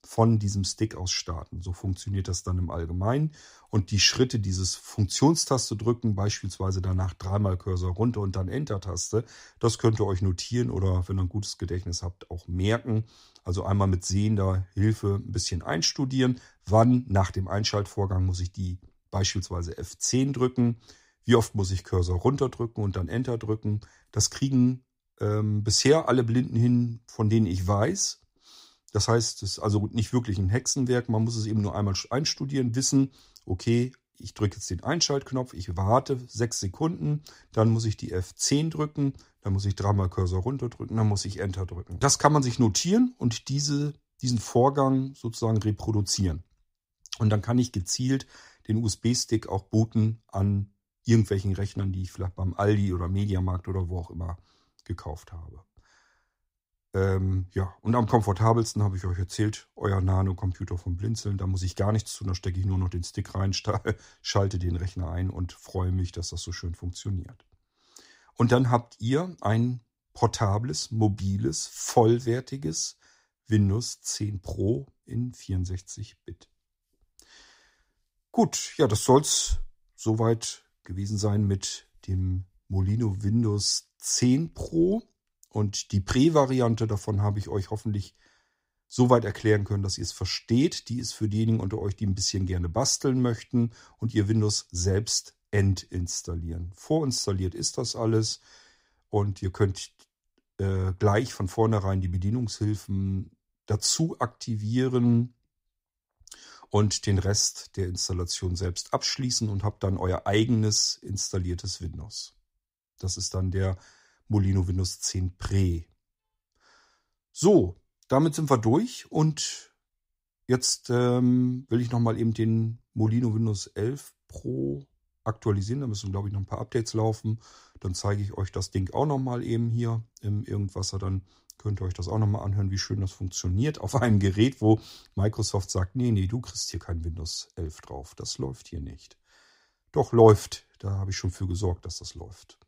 von diesem Stick aus starten. So funktioniert das dann im Allgemeinen. Und die Schritte dieses Funktionstaste drücken, beispielsweise danach dreimal Cursor runter und dann Enter-Taste, das könnt ihr euch notieren oder wenn ihr ein gutes Gedächtnis habt, auch merken. Also einmal mit sehender Hilfe ein bisschen einstudieren. Wann nach dem Einschaltvorgang muss ich die beispielsweise F10 drücken? Wie oft muss ich Cursor runterdrücken und dann Enter drücken? Das kriegen ähm, bisher alle Blinden hin, von denen ich weiß. Das heißt, es ist also nicht wirklich ein Hexenwerk. Man muss es eben nur einmal einstudieren, wissen: Okay, ich drücke jetzt den Einschaltknopf, ich warte sechs Sekunden, dann muss ich die F10 drücken, dann muss ich dreimal Cursor runterdrücken, dann muss ich Enter drücken. Das kann man sich notieren und diese, diesen Vorgang sozusagen reproduzieren. Und dann kann ich gezielt den USB-Stick auch booten an. Irgendwelchen Rechnern, die ich vielleicht beim Aldi oder Media Markt oder wo auch immer gekauft habe. Ähm, ja, und am komfortabelsten habe ich euch erzählt, euer Nano Computer vom Blinzeln. Da muss ich gar nichts tun. Da stecke ich nur noch den Stick rein, st- schalte den Rechner ein und freue mich, dass das so schön funktioniert. Und dann habt ihr ein portables, mobiles, vollwertiges Windows 10 Pro in 64-Bit. Gut, ja, das soll's soweit gewesen sein mit dem Molino Windows 10 Pro und die Pre-Variante davon habe ich euch hoffentlich soweit erklären können, dass ihr es versteht. Die ist für diejenigen unter euch, die ein bisschen gerne basteln möchten und ihr Windows selbst installieren Vorinstalliert ist das alles und ihr könnt äh, gleich von vornherein die Bedienungshilfen dazu aktivieren. Und den Rest der Installation selbst abschließen und habt dann euer eigenes installiertes Windows. Das ist dann der Molino Windows 10 Pre. So, damit sind wir durch. Und jetzt ähm, will ich nochmal eben den Molino Windows 11 Pro aktualisieren. Da müssen, glaube ich, noch ein paar Updates laufen. Dann zeige ich euch das Ding auch nochmal eben hier im irgendwas dann... Könnt ihr euch das auch nochmal anhören, wie schön das funktioniert auf einem Gerät, wo Microsoft sagt: Nee, nee, du kriegst hier kein Windows 11 drauf. Das läuft hier nicht. Doch läuft. Da habe ich schon für gesorgt, dass das läuft.